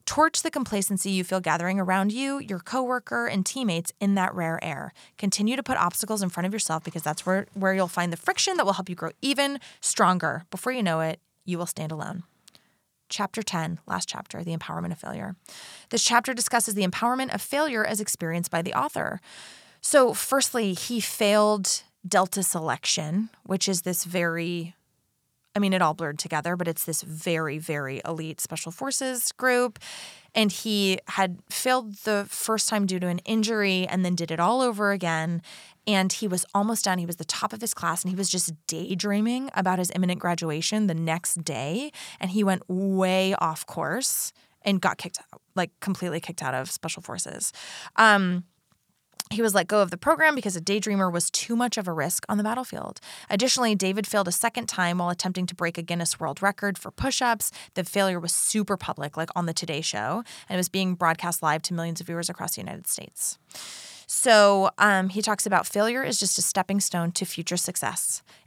Torch the complacency you feel gathering around you, your coworker, and teammates in that rare air. Continue to put obstacles in front of yourself because that's where, where you'll find the friction that will help you grow even stronger. Before you know it, you will stand alone. Chapter 10, last chapter, The Empowerment of Failure. This chapter discusses the empowerment of failure as experienced by the author. So, firstly, he failed Delta Selection, which is this very, I mean, it all blurred together, but it's this very, very elite special forces group. And he had failed the first time due to an injury and then did it all over again. And he was almost done. He was the top of his class, and he was just daydreaming about his imminent graduation the next day. And he went way off course and got kicked out, like completely kicked out of special forces. Um, he was let go of the program because a daydreamer was too much of a risk on the battlefield. Additionally, David failed a second time while attempting to break a Guinness World Record for push ups. The failure was super public, like on the Today Show, and it was being broadcast live to millions of viewers across the United States. So, um, he talks about failure is just a stepping stone to future success.